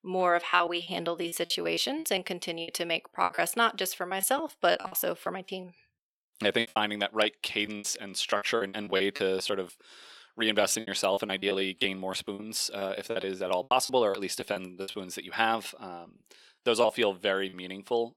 more of how we handle these situations and continue to make progress, not just for myself, but also for my team. I think finding that right cadence and structure and, and way to sort of reinvest in yourself and ideally gain more spoons, uh, if that is at all possible, or at least defend the spoons that you have, um, those all feel very meaningful.